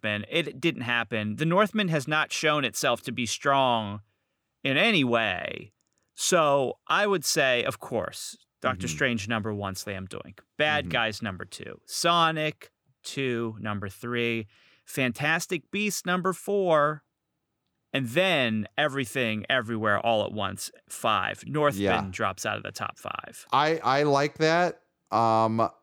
it didn't happen the northman has not shown itself to be strong in any way so i would say of course doctor mm-hmm. strange number one slam dunk bad mm-hmm. guys number two sonic two number three fantastic beast number four and then everything everywhere all at once five northman yeah. drops out of the top 5 i i like that um